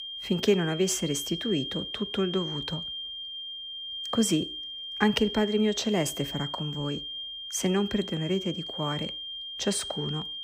finché non avesse restituito tutto il dovuto. Così anche il Padre mio Celeste farà con voi se non perdonerete di cuore, ciascuno